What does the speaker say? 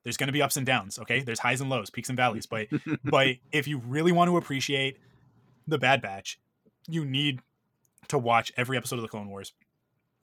There's gonna be ups and downs. Okay, there's highs and lows, peaks and valleys. But but. If you really want to appreciate the bad batch, you need to watch every episode of the Clone Wars.